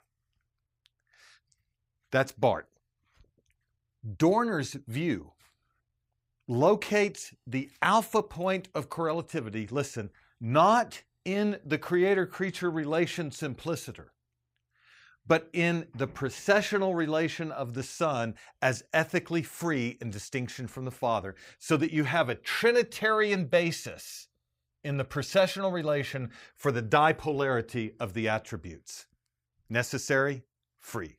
That's Bart. Dorner's view locates the alpha point of correlativity, listen, not. In the creator creature relation simpliciter, but in the processional relation of the Son as ethically free in distinction from the Father, so that you have a Trinitarian basis in the processional relation for the dipolarity of the attributes necessary, free,